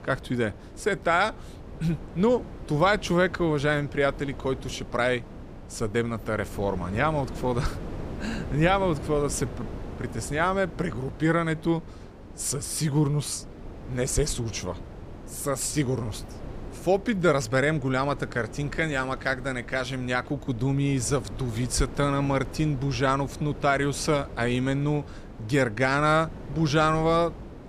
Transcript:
както и да е. Все тая, но това е човека, уважаеми приятели, който ще прави съдебната реформа. Няма от какво да няма от какво да се притесняваме. Прегрупирането със сигурност не се случва. Със сигурност. В опит да разберем голямата картинка, няма как да не кажем няколко думи за вдовицата на Мартин Божанов нотариуса, а именно Гергана Божанова,